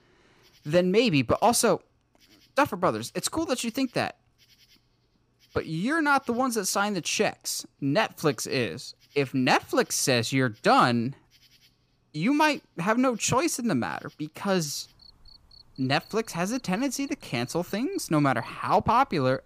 then maybe, but also Duffer Brothers, it's cool that you think that. But you're not the ones that sign the checks. Netflix is. If Netflix says you're done, you might have no choice in the matter because netflix has a tendency to cancel things no matter how popular